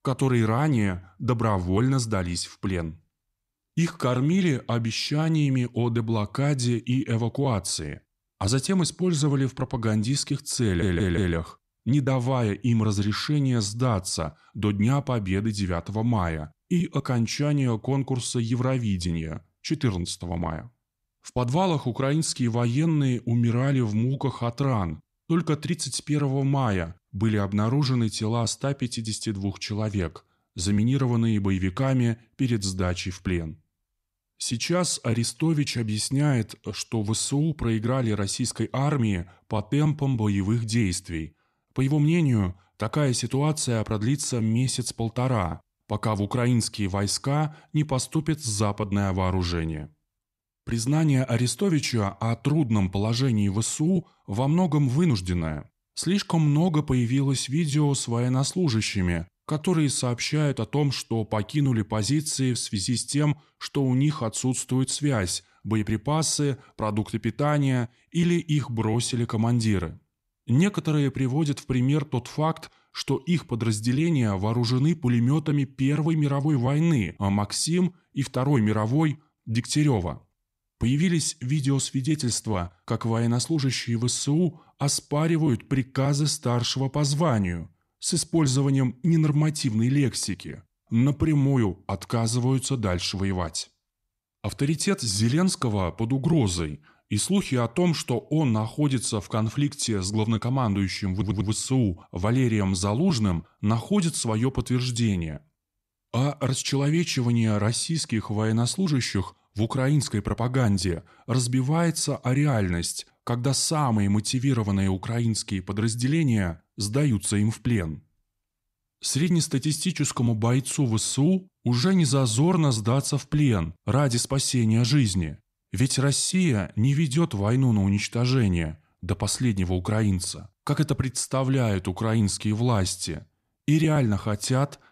которые ранее добровольно сдались в плен. Их кормили обещаниями о деблокаде и эвакуации, а затем использовали в пропагандистских целях, не давая им разрешения сдаться до дня победы 9 мая и окончания конкурса Евровидения 14 мая. В подвалах украинские военные умирали в муках от ран. Только 31 мая были обнаружены тела 152 человек, заминированные боевиками перед сдачей в плен. Сейчас Арестович объясняет, что ВСУ проиграли российской армии по темпам боевых действий. По его мнению, такая ситуация продлится месяц-полтора, пока в украинские войска не поступит западное вооружение. Признание Арестовича о трудном положении ВСУ во многом вынужденное. Слишком много появилось видео с военнослужащими – которые сообщают о том, что покинули позиции в связи с тем, что у них отсутствует связь, боеприпасы, продукты питания или их бросили командиры. Некоторые приводят в пример тот факт, что их подразделения вооружены пулеметами Первой мировой войны а «Максим» и Второй мировой «Дегтярева». Появились видеосвидетельства, как военнослужащие ВСУ оспаривают приказы старшего по званию, с использованием ненормативной лексики, напрямую отказываются дальше воевать. Авторитет Зеленского под угрозой и слухи о том, что он находится в конфликте с главнокомандующим ВСУ Валерием Залужным, находят свое подтверждение. А расчеловечивание российских военнослужащих в украинской пропаганде разбивается о реальность, когда самые мотивированные украинские подразделения сдаются им в плен среднестатистическому бойцу ВСУ уже не зазорно сдаться в плен ради спасения жизни. Ведь Россия не ведет войну на уничтожение до последнего украинца, как это представляют украинские власти, и реально хотят